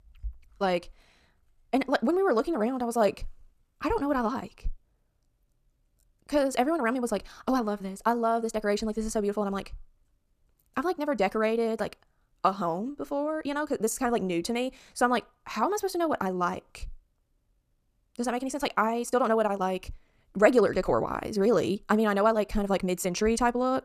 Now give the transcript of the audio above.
like and like when we were looking around I was like I don't know what I like. Cuz everyone around me was like, "Oh, I love this. I love this decoration. Like this is so beautiful." And I'm like I've like never decorated like a home before, you know, cuz this is kind of like new to me. So I'm like how am I supposed to know what I like? does that make any sense like i still don't know what i like regular decor wise really i mean i know i like kind of like mid-century type